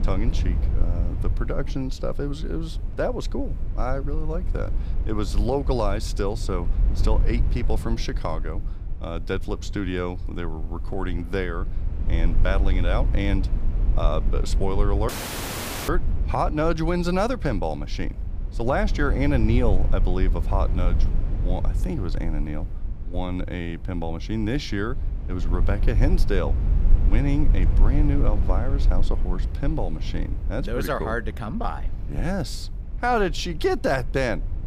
tongue in cheek, uh, the production stuff it was, it was that was cool. I really like that. It was localized still, so still eight people from Chicago, uh, Dead Flip Studio, they were recording there and battling it out. And uh, spoiler alert, Hot Nudge wins another pinball machine. So last year, Anna Neal, I believe, of Hot Nudge I think it was Anna Neal won a pinball machine. This year it was Rebecca Hensdale winning a brand new Elvira's House of Horse pinball machine. That's Those are cool. hard to come by. Yes. How did she get that then?